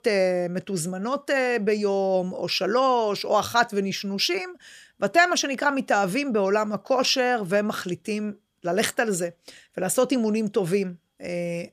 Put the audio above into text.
אה, מתוזמנות אה, ביום, או שלוש, או אחת ונשנושים, ואתם מה שנקרא מתאהבים בעולם הכושר, ומחליטים ללכת על זה, ולעשות אימונים טובים, אה,